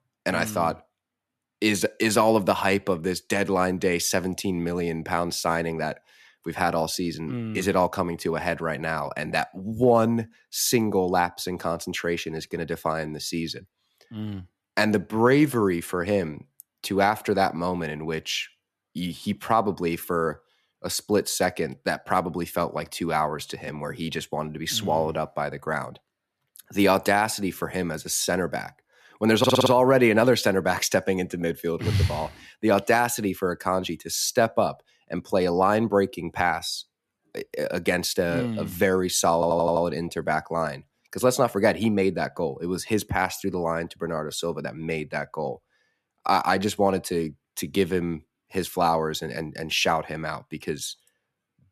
And mm. I thought is is all of the hype of this deadline day 17 million pound signing that we've had all season mm. is it all coming to a head right now and that one single lapse in concentration is going to define the season. Mm. And the bravery for him to after that moment in which he, he probably for a split second that probably felt like 2 hours to him where he just wanted to be swallowed mm. up by the ground the audacity for him as a center back when there's already another center back stepping into midfield with the ball, the audacity for a to step up and play a line breaking pass against a, mm. a very solid inter back line. Cause let's not forget he made that goal. It was his pass through the line to Bernardo Silva that made that goal. I, I just wanted to, to give him his flowers and, and, and shout him out because